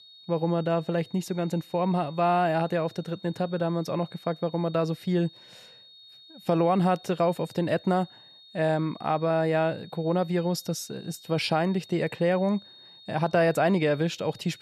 warum er da vielleicht nicht so ganz in Form war. Er hat ja auf der dritten Etappe damals auch noch gefragt, warum er da so viel verloren hat, rauf auf den Ätna. Ähm, aber ja, Coronavirus, das ist wahrscheinlich die Erklärung. Er hat da jetzt einige erwischt. Auch T.